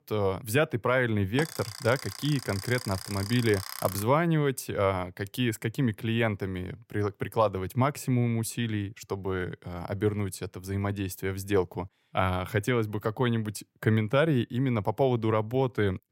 взятый правильный вектор, да, какие конкретно автомобили обзванивать, какие, с какими клиентами прикладывать максимум усилий, чтобы обернуть это взаимодействие в сделку. Хотелось бы какой-нибудь комментарий именно по поводу работы